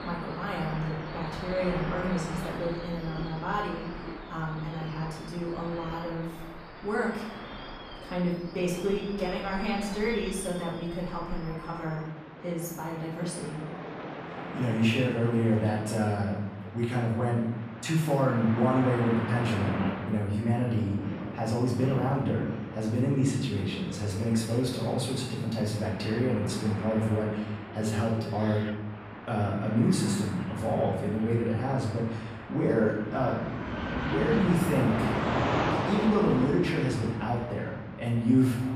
microbiome, the bacteria and organisms that live in and on our body. Um, and I had to do a lot of work, kind of basically getting our hands dirty so that we could help him recover his biodiversity. You know, you shared earlier that uh, we kind of went. Too far in one way went the pendulum. You know, humanity has always been around dirt, has been in these situations, has been exposed to all sorts of different types of bacteria, and it's been part of what has helped our uh, immune system evolve in the way that it has. But where, uh, where do you think, even though the literature has been out there and you've